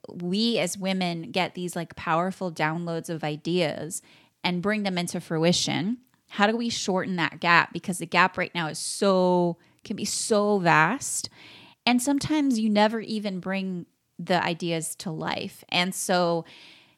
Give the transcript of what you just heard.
we as women get these like powerful downloads of ideas and bring them into fruition how do we shorten that gap because the gap right now is so can be so vast and sometimes you never even bring the ideas to life and so